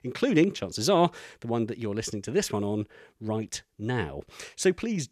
including, chances are, the one that you're listening to this one on right now. So please